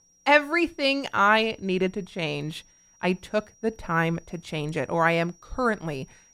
Everything I needed to change, I took the time to change it, or I am currently